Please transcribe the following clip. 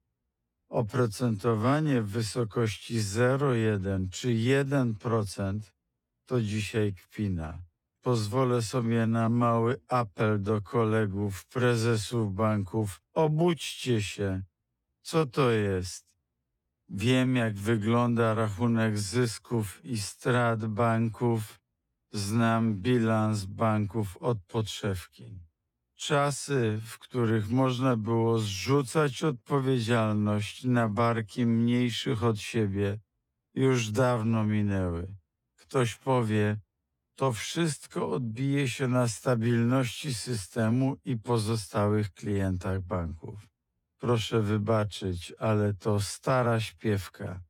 Oprocentowanie w wysokości 0,1 czy 1% to dzisiaj kpina. Pozwolę sobie na mały apel do kolegów, prezesów banków. Obudźcie się, co to jest? Wiem, jak wygląda rachunek zysków i strat banków. Znam bilans banków od podszewki. Czasy, w których można było zrzucać odpowiedzialność na barki mniejszych od siebie, już dawno minęły. Ktoś powie: To wszystko odbije się na stabilności systemu i pozostałych klientach banków. Proszę wybaczyć, ale to stara śpiewka.